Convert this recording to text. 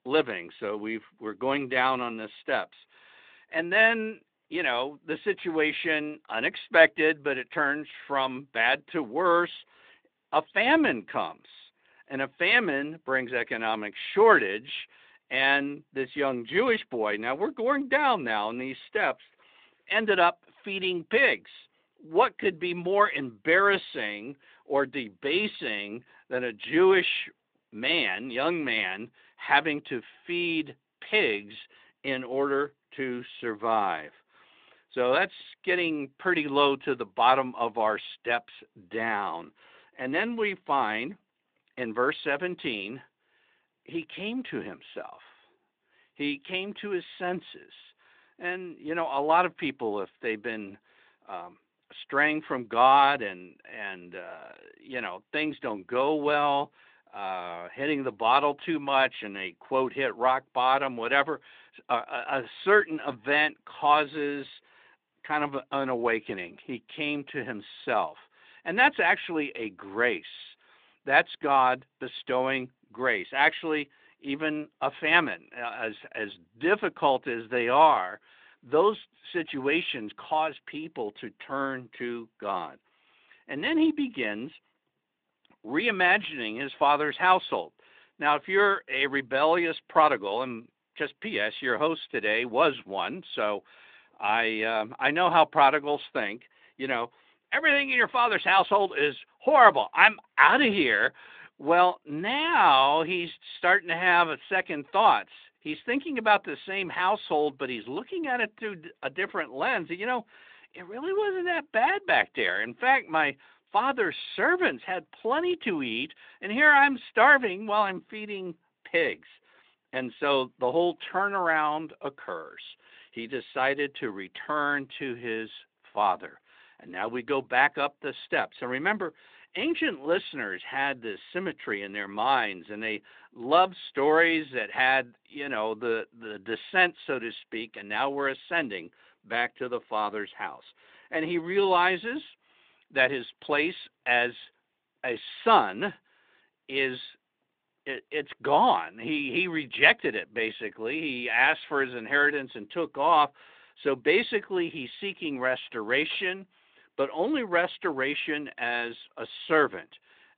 living. So we've, we're going down on the steps. And then, you know, the situation unexpected, but it turns from bad to worse. a famine comes. and a famine brings economic shortage. and this young Jewish boy, now we're going down now on these steps, ended up feeding pigs. What could be more embarrassing or debasing than a Jewish man, young man, having to feed pigs in order to survive? So that's getting pretty low to the bottom of our steps down. And then we find in verse 17, he came to himself, he came to his senses. And, you know, a lot of people, if they've been, straying from God and, and uh, you know, things don't go well, uh, hitting the bottle too much, and they quote, hit rock bottom, whatever. A, a, a certain event causes kind of an awakening. He came to himself, and that's actually a grace. That's God bestowing grace. Actually, even a famine, as, as difficult as they are, those situations cause people to turn to god and then he begins reimagining his father's household now if you're a rebellious prodigal and just ps your host today was one so i um, i know how prodigals think you know everything in your father's household is horrible i'm out of here well, now he's starting to have a second thoughts. He's thinking about the same household but he's looking at it through a different lens. And, you know, it really wasn't that bad back there. In fact, my father's servants had plenty to eat and here I'm starving while I'm feeding pigs. And so the whole turnaround occurs. He decided to return to his father. And now we go back up the steps. And remember, ancient listeners had this symmetry in their minds and they loved stories that had, you know, the the descent so to speak and now we're ascending back to the father's house. And he realizes that his place as a son is it, it's gone. He he rejected it basically. He asked for his inheritance and took off so basically, he's seeking restoration, but only restoration as a servant.